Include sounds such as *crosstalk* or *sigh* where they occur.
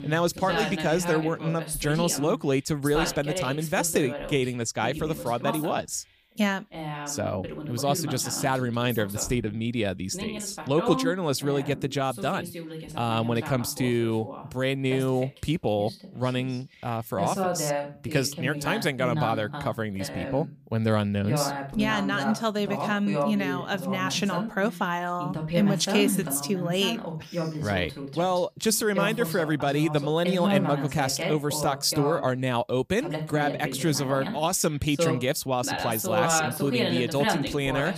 and that was partly because there weren't enough journalists locally to really spend the time investigating this guy for the fraud that he was, yeah. So it was also just a sad reminder of the state of media these days. Local journalists really get the job done um, when it comes to brand new people running uh, for office because New York Times ain't gonna bother covering these people when they're unknowns. Yeah, not until they become, you know, of national profile, in which case it's too late. *laughs* right. Well, just a reminder for everybody, the Millennial and Mugglecast overstock store are now open. Grab extras of our awesome patron gifts while supplies last, including the Adulting Planner